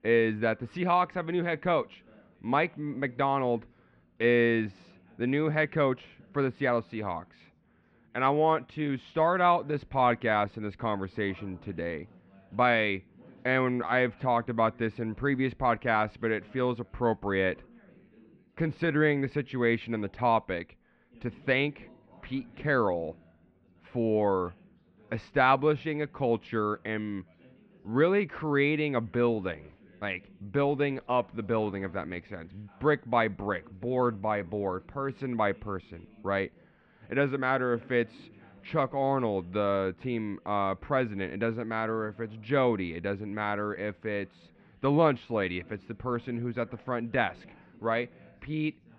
is that the seahawks have a new head coach Mike McDonald is the new head coach for the Seattle Seahawks. And I want to start out this podcast and this conversation today by, and I've talked about this in previous podcasts, but it feels appropriate, considering the situation and the topic, to thank Pete Carroll for establishing a culture and really creating a building. Like building up the building, if that makes sense, brick by brick, board by board, person by person, right? It doesn't matter if it's Chuck Arnold, the team uh, president. It doesn't matter if it's Jody. It doesn't matter if it's the lunch lady, if it's the person who's at the front desk, right? Pete